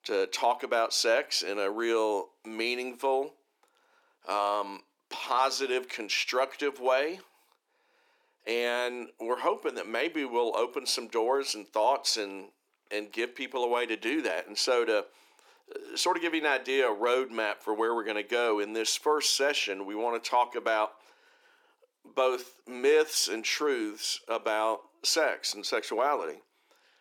to talk about sex in a real meaningful, um, positive, constructive way. And we're hoping that maybe we'll open some doors and thoughts, and and give people a way to do that. And so to sort of give you an idea, a roadmap for where we're going to go in this first session, we want to talk about. Both myths and truths about sex and sexuality.